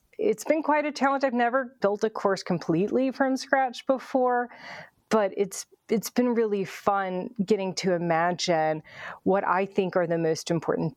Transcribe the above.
It's been quite a challenge. I've never built a course completely from scratch before, but it's it's been really fun getting to imagine what I think are the most important